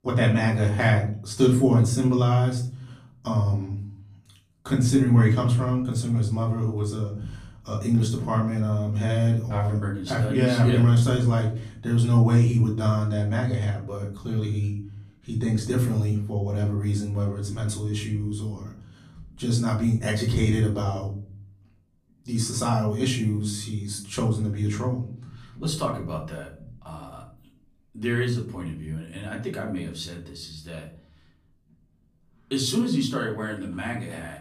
what that MAGA hat stood for and symbolized, um, considering where he comes from, considering his mother who was a uh, English department um, head. African American Af- Studies. Yeah, yeah. African American Studies. Like, there was no way he would don that MAGA hat, but clearly he, he thinks differently for whatever reason, whether it's mental issues or just not being educated about these societal issues, he's chosen to be a troll. Let's talk about that. Uh, there is a point of view, and, and I think I may have said this, is that as soon as he started wearing the MAGA hat